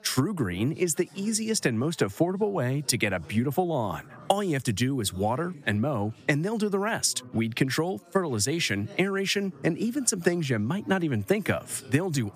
True Green is the easiest and most affordable way to get a beautiful lawn. All you have to do is water and mow, and they'll do the rest: weed control, fertilization, aeration, and even some things you might not even think of. They'll do